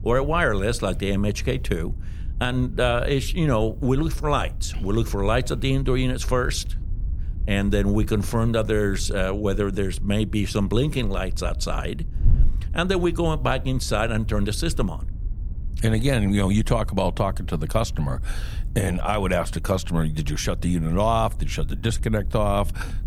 or a wireless like the MHK2 and uh, it's, you know, we look for lights we look for lights at the indoor units first and then we confirm others uh, whether there's maybe some blinking lights outside and then we go back inside and turn the system on and again you know you talk about talking to the customer and i would ask the customer did you shut the unit off did you shut the disconnect off